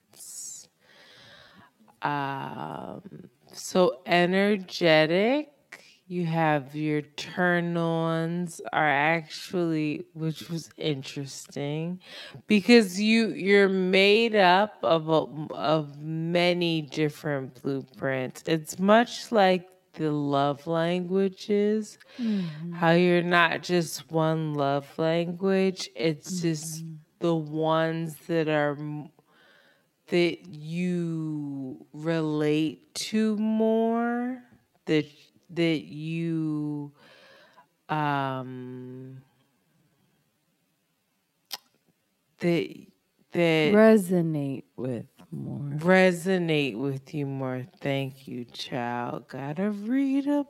Um, so energetic, you have your turn ons are actually which was interesting because you are made up of a, of many different blueprints. It's much like the love languages, mm-hmm. how you're not just one love language. It's mm-hmm. just the ones that are. That you relate to more, that that you um, that that resonate with more, resonate with you more. Thank you, child. Gotta read a